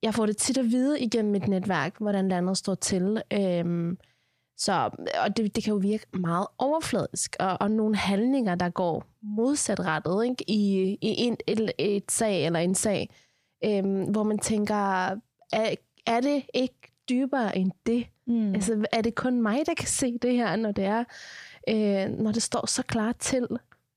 Jeg får det tit at vide igennem mit netværk, hvordan landet står til. Øhm, så, Og det, det kan jo virke meget overfladisk, og, og nogle handlinger, der går modsat rettet i, i en, et, et sag eller en sag, øhm, hvor man tænker, er, er det ikke dybere end det? Altså, er det kun mig, der kan se det her, når det, er, øh, når det står så klart til?